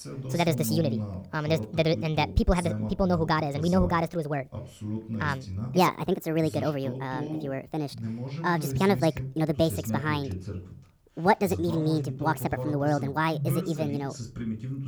So that there's this unity, um, and there's that there, and that people have the people know who God is, and we know who God is through His Word. Um, yeah, so- I think that's a really good overview. Um, if you were finished, of uh, just kind of like you know the basics behind. What does it even mean to walk separate from the world, and why is it even you know